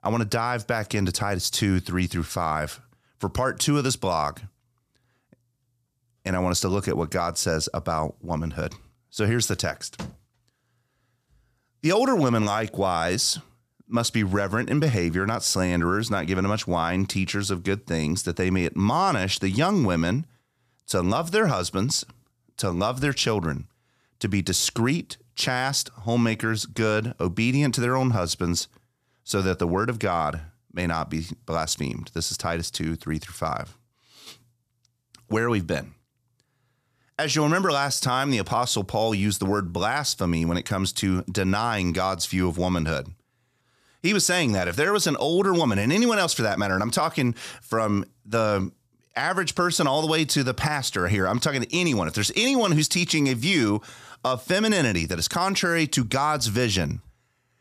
i want to dive back into titus 2 3 through 5 for part 2 of this blog and i want us to look at what god says about womanhood so here's the text the older women likewise must be reverent in behavior, not slanderers, not given to much wine, teachers of good things, that they may admonish the young women to love their husbands, to love their children, to be discreet, chaste, homemakers, good, obedient to their own husbands, so that the word of God may not be blasphemed. This is Titus 2 3 through 5. Where we've been. As you'll remember last time, the Apostle Paul used the word blasphemy when it comes to denying God's view of womanhood. He was saying that if there was an older woman, and anyone else for that matter, and I'm talking from the average person all the way to the pastor here, I'm talking to anyone. If there's anyone who's teaching a view of femininity that is contrary to God's vision,